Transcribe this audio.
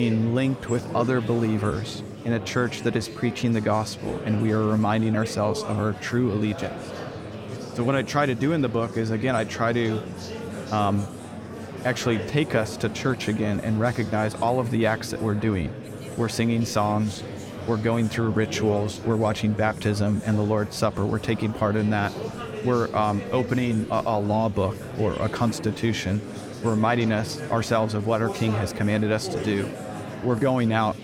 linked with other believers in a church that is preaching the gospel and we are reminding ourselves of our true allegiance. So, what I try to do in the book is again, I try to um, actually take us to church again and recognize all of the acts that we're doing we're singing songs we're going through rituals we're watching baptism and the lord's supper we're taking part in that we're um, opening a, a law book or a constitution we're reminding us, ourselves of what our king has commanded us to do we're going out